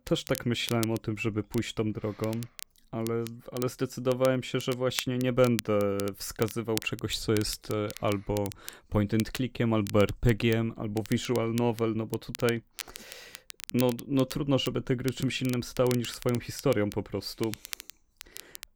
też tak myślałem o tym, żeby pójść tą drogą, ale, ale zdecydowałem się, że właśnie nie będę wskazywał czegoś, co jest albo point-and-clickiem, albo RPGiem, albo visual novel. No bo tutaj no, no trudno, żeby te gry czymś innym stały niż swoją historią po prostu